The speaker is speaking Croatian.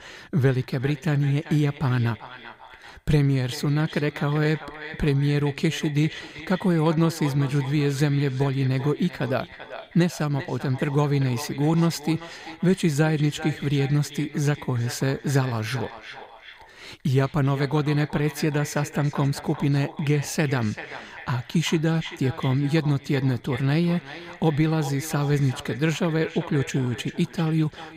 Velike Britanije i Japana. Premijer Sunak rekao je premijeru Kishidi kako je odnos između dvije zemlje bolji nego ikada ne samo putem trgovine i sigurnosti, već i zajedničkih vrijednosti za koje se zalažu. Japan ove godine predsjeda sastankom skupine G7, a Kishida tijekom jednotjedne turneje obilazi savezničke države, uključujući Italiju,